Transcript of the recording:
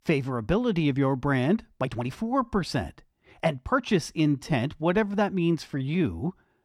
favorability of your brand by 24%, and purchase intent, whatever that means for you,